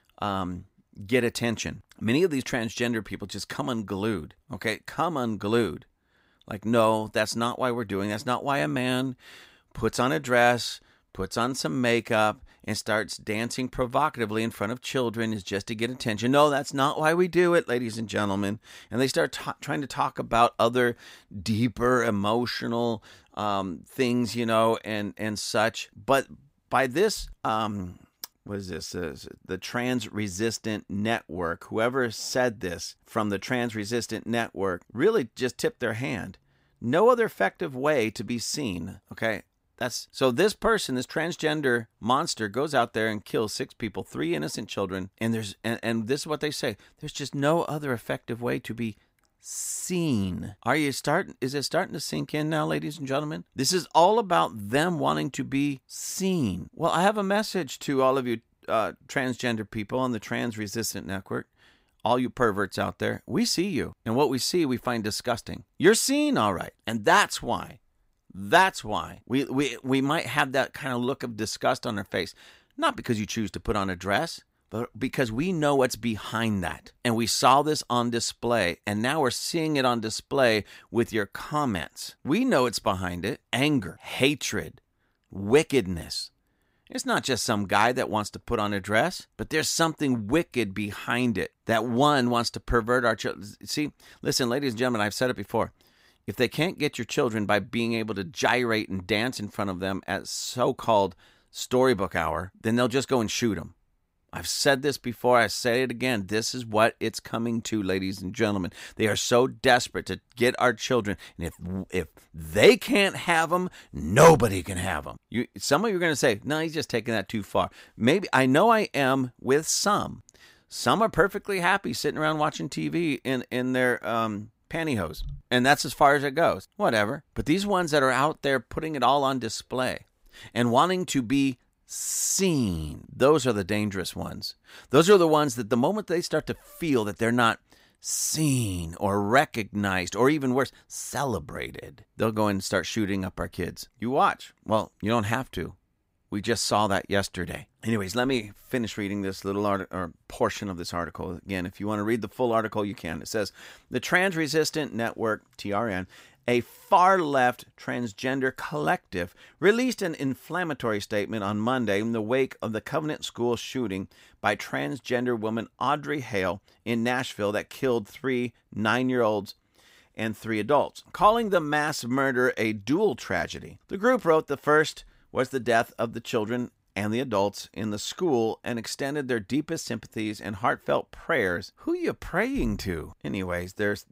get attention. Many of these transgender people just come unglued. Okay, come unglued. Like, no, that's not why we're doing. That's not why a man puts on a dress, puts on some makeup, and starts dancing provocatively in front of children is just to get attention. No, that's not why we do it, ladies and gentlemen. And they start ta- trying to talk about other deeper emotional um things, you know, and and such. But by this, um what is this? Uh, the trans resistant network. Whoever said this from the trans resistant network really just tipped their hand. No other effective way to be seen. Okay? That's so this person, this transgender monster goes out there and kills six people, three innocent children, and there's and, and this is what they say. There's just no other effective way to be seen. Are you starting is it starting to sink in now, ladies and gentlemen? This is all about them wanting to be seen. Well I have a message to all of you uh transgender people on the trans resistant network, all you perverts out there, we see you. And what we see we find disgusting. You're seen, alright. And that's why. That's why we, we we might have that kind of look of disgust on our face. Not because you choose to put on a dress. But because we know what's behind that. And we saw this on display. And now we're seeing it on display with your comments. We know it's behind it anger, hatred, wickedness. It's not just some guy that wants to put on a dress, but there's something wicked behind it that one wants to pervert our children. See, listen, ladies and gentlemen, I've said it before. If they can't get your children by being able to gyrate and dance in front of them at so called storybook hour, then they'll just go and shoot them. I've said this before. I say it again. This is what it's coming to, ladies and gentlemen. They are so desperate to get our children, and if if they can't have them, nobody can have them. You Some of you are going to say, "No, he's just taking that too far." Maybe I know I am with some. Some are perfectly happy sitting around watching TV in in their um, pantyhose, and that's as far as it goes. Whatever. But these ones that are out there putting it all on display and wanting to be seen those are the dangerous ones those are the ones that the moment they start to feel that they're not seen or recognized or even worse celebrated they'll go and start shooting up our kids you watch well you don't have to we just saw that yesterday anyways let me finish reading this little art or portion of this article again if you want to read the full article you can it says the trans-resistant network trn a far left transgender collective released an inflammatory statement on Monday in the wake of the Covenant School shooting by transgender woman Audrey Hale in Nashville that killed three nine year olds and three adults. Calling the mass murder a dual tragedy, the group wrote the first was the death of the children. And the adults in the school and extended their deepest sympathies and heartfelt prayers. Who are you praying to, anyways? Their